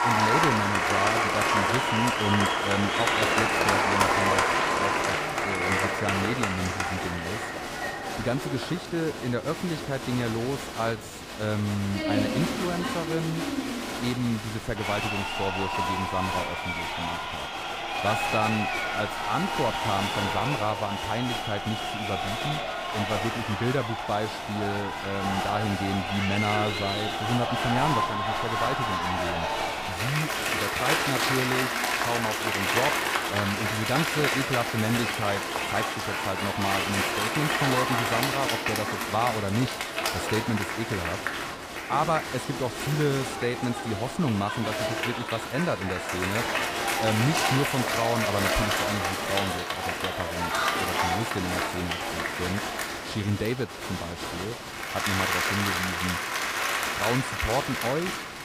und Label-Manager, die davon wissen und ähm, auch erst jetzt reagieren, nachdem das auch auf, äh, in sozialen Medien ein Riesending ist. Die ganze Geschichte in der Öffentlichkeit ging ja los, als ähm, eine Influencerin eben diese Vergewaltigungsvorwürfe gegen Samra öffentlich gemacht hat. Was dann als Antwort kam von Samra, war an Peinlichkeit nicht zu überbieten und war wirklich ein Bilderbuchbeispiel ähm, dahingehend, wie Männer seit hunderten von Jahren wahrscheinlich mit Vergewaltigung umgehen. Sie übertreibt natürlich schaum auf ihren Job. Ähm, und diese ganze ekelhafte Männlichkeit zeigt sich jetzt halt nochmal in den Statements von Leuten wie Samra, ob der das jetzt war oder nicht, das Statement ist ekelhaft. Aber es gibt auch viele Statements, die Hoffnung machen, dass sich jetzt wirklich was ändert in der Szene. Ähm, nicht nur von Frauen, aber natürlich vor allen Dingen von Frauen, die jetzt auch als Rapperin oder Journalistin in der Szene aktiv sind. Shirin David zum Beispiel hat nochmal darauf hingewiesen, Frauen supporten euch